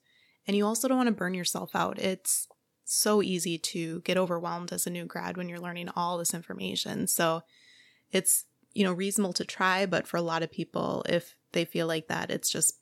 and you also don't want to burn yourself out it's so easy to get overwhelmed as a new grad when you're learning all this information so it's you know reasonable to try but for a lot of people if they feel like that it's just